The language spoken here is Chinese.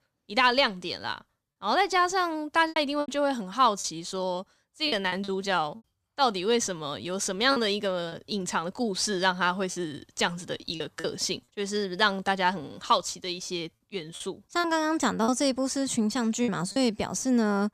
一大亮点啦。然后再加上大家一定会就会很好奇，说这个男主角。到底为什么有什么样的一个隐藏的故事，让他会是这样子的一个个性，就是让大家很好奇的一些元素。像刚刚讲到这一部是群像剧嘛，所以表示呢，